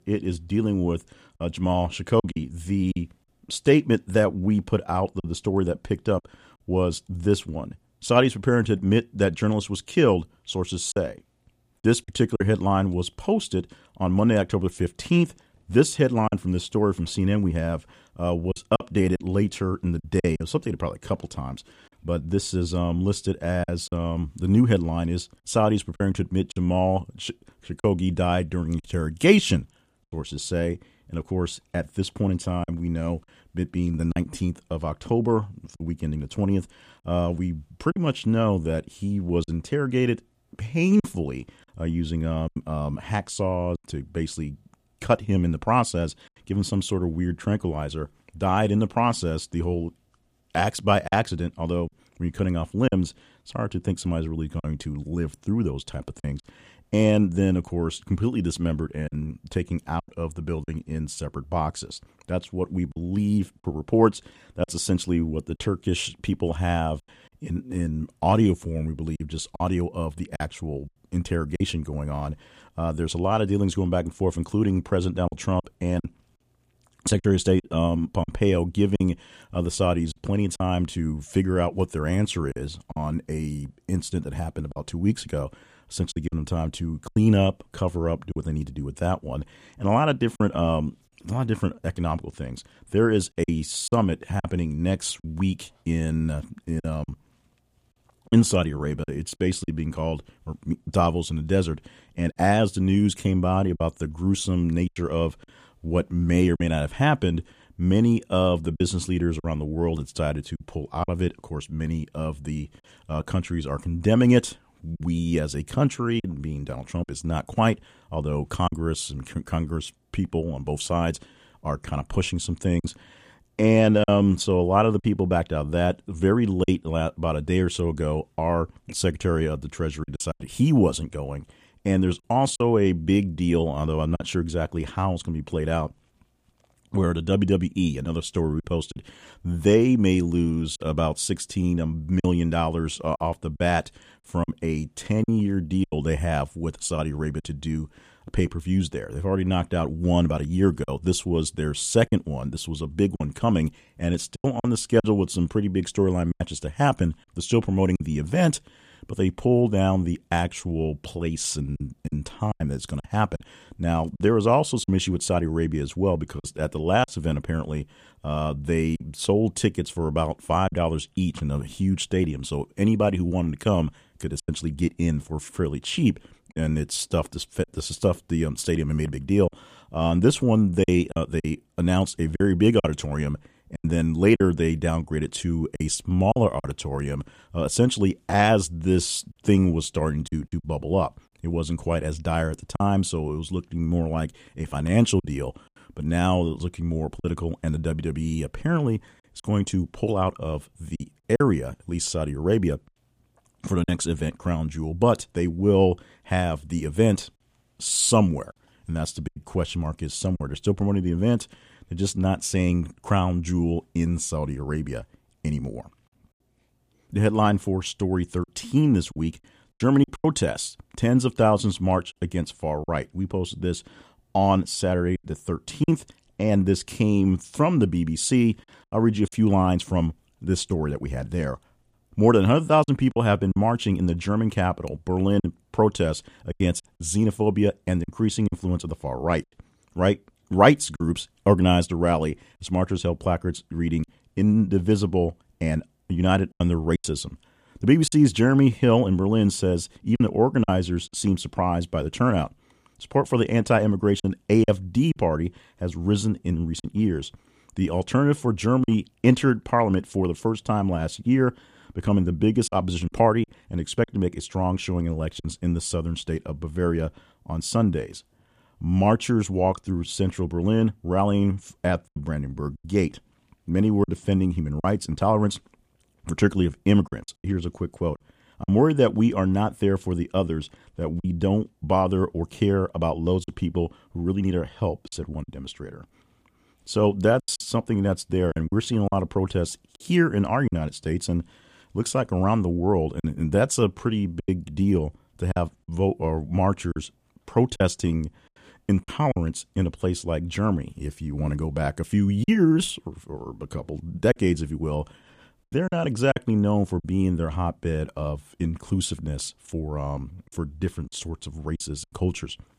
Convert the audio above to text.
it is dealing with uh, Jamal Shikogi. The statement that we put out, the, the story that picked up, was this one Saudi's preparing to admit that journalist was killed, sources say. This particular headline was posted on Monday, October 15th. This headline from this story from CNN we have uh, was updated later in the day. It was updated probably a couple times. But this is um, listed as um, the new headline: Is Saudi is preparing to admit Jamal Ch- Khashoggi died during interrogation? Sources say. And of course, at this point in time, we know it being the 19th of October, the weekend ending the 20th, uh, we pretty much know that he was interrogated painfully uh, using um, um, hacksaws to basically cut him in the process, given some sort of weird tranquilizer, died in the process. The whole. Acts by accident, although when you're cutting off limbs, it's hard to think somebody's really going to live through those type of things. And then, of course, completely dismembered and taken out of the building in separate boxes. That's what we believe per reports. That's essentially what the Turkish people have in in audio form. We believe just audio of the actual interrogation going on. Uh, there's a lot of dealings going back and forth, including President Donald Trump and. Secretary of State um, Pompeo giving uh, the Saudis plenty of time to figure out what their answer is on a incident that happened about two weeks ago. Essentially, giving them time to clean up, cover up, do what they need to do with that one, and a lot of different, um, a lot of different economical things. There is a summit happening next week in in um, in Saudi Arabia. It's basically being called "Davos in the Desert." And as the news came by about the gruesome nature of what may or may not have happened, many of the business leaders around the world decided to pull out of it. Of course, many of the uh, countries are condemning it. We as a country, being Donald Trump, is not quite, although Congress and con- Congress people on both sides are kind of pushing some things. And um, so a lot of the people backed out of that. Very late about a day or so ago, our Secretary of the Treasury decided he wasn't going. And there's also a big deal, although I'm not sure exactly how it's going to be played out. Where the WWE, another story we posted, they may lose about 16 million dollars off the bat from a 10 year deal they have with Saudi Arabia to do pay per views there. They've already knocked out one about a year ago. This was their second one. This was a big one coming, and it's still on the schedule with some pretty big storyline matches to happen. But still promoting the event. But they pull down the actual place and in, in time that's going to happen. Now, there was also some issue with Saudi Arabia as well, because at the last event, apparently, uh, they sold tickets for about $5 each in a huge stadium. So anybody who wanted to come could essentially get in for fairly cheap. And it's to stuffed the um, stadium and made a big deal. On uh, This one, they, uh, they announced a very big auditorium. And then later, they downgraded to a smaller auditorium uh, essentially as this thing was starting to, to bubble up. It wasn't quite as dire at the time, so it was looking more like a financial deal. But now it's looking more political, and the WWE apparently is going to pull out of the area, at least Saudi Arabia, for the next event, Crown Jewel. But they will have the event somewhere. And that's the big question mark is somewhere. They're still promoting the event. Just not saying Crown jewel in Saudi Arabia anymore. The headline for story 13 this week Germany protests tens of thousands march against far right. We posted this on Saturday the 13th and this came from the BBC. I'll read you a few lines from this story that we had there. more than hundred thousand people have been marching in the German capital Berlin protests against xenophobia and the increasing influence of the far right, right? Rights groups organized a rally as Marchers held placards reading Indivisible and United Under Racism. The BBC's Jeremy Hill in Berlin says even the organizers seem surprised by the turnout. Support for the anti-immigration AFD party has risen in recent years. The alternative for Germany entered Parliament for the first time last year, becoming the biggest opposition party and expected to make a strong showing in elections in the southern state of Bavaria on Sundays. Marchers walked through central Berlin rallying at the Brandenburg Gate. Many were defending human rights and tolerance, particularly of immigrants. Here's a quick quote I'm worried that we are not there for the others, that we don't bother or care about loads of people who really need our help, said one demonstrator. So that's something that's there, and we're seeing a lot of protests here in our United States and it looks like around the world, and, and that's a pretty big deal to have vote or marchers protesting. Intolerance in a place like Germany—if you want to go back a few years or, or a couple decades, if you will—they're not exactly known for being their hotbed of inclusiveness for um for different sorts of races and cultures.